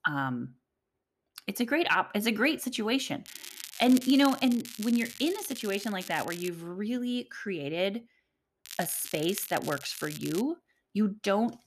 um, it's a great op- it's a great situation and you know and when you're in a situation like that where you've really created a space that works for you you don't